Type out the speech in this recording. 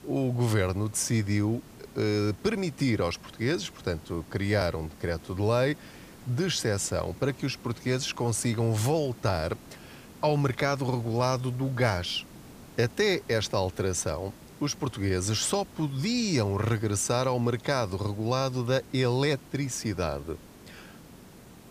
o governo decidiu eh, permitir aos portugueses, portanto, criar um decreto de lei. De exceção para que os portugueses consigam voltar ao mercado regulado do gás. Até esta alteração, os portugueses só podiam regressar ao mercado regulado da eletricidade.